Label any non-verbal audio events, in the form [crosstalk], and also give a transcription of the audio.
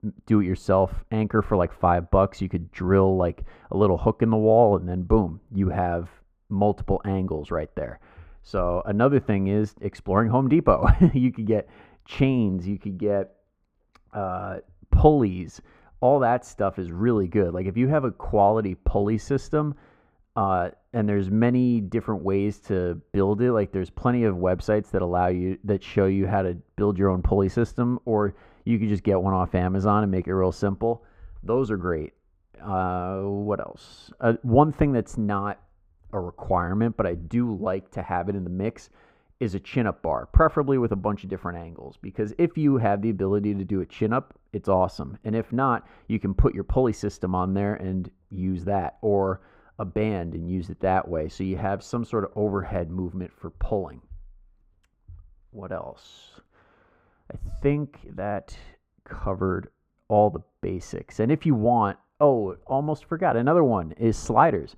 do it yourself anchor for like 5 bucks, you could drill like a little hook in the wall and then boom, you have multiple angles right there. So another thing is exploring Home Depot. [laughs] you could get chains, you could get uh, pulleys. All that stuff is really good. Like if you have a quality pulley system, uh, and there's many different ways to build it. Like there's plenty of websites that allow you that show you how to build your own pulley system, or you could just get one off Amazon and make it real simple. Those are great. Uh, what else? Uh, one thing that's not. A requirement, but I do like to have it in the mix is a chin up bar, preferably with a bunch of different angles. Because if you have the ability to do a chin up, it's awesome, and if not, you can put your pulley system on there and use that, or a band and use it that way, so you have some sort of overhead movement for pulling. What else? I think that covered all the basics, and if you want. Oh, almost forgot. Another one is sliders,